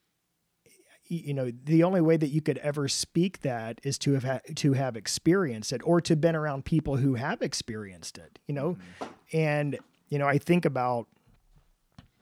you know the only way that you could ever speak that is to have ha- to have experienced it or to have been around people who have experienced it you know mm-hmm. and you know i think about